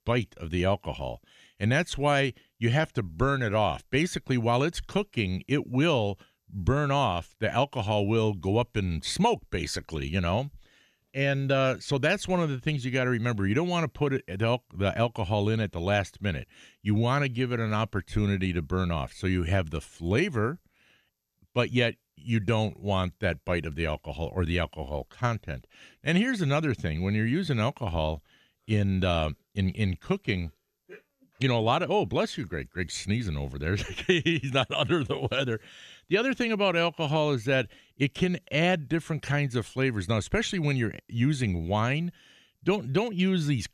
bite of the alcohol, and that's why you have to burn it off. Basically, while it's cooking, it will burn off. The alcohol will go up in smoke, basically, you know, and uh, so that's one of the things you got to remember. You don't want to put it the, the alcohol in at the last minute. You want to give it an opportunity to burn off, so you have the flavor, but yet. You don't want that bite of the alcohol or the alcohol content. And here's another thing: when you're using alcohol in uh, in in cooking, you know a lot of oh bless you, Greg. Greg sneezing over there. He's not under the weather. The other thing about alcohol is that it can add different kinds of flavors. Now, especially when you're using wine, don't don't use these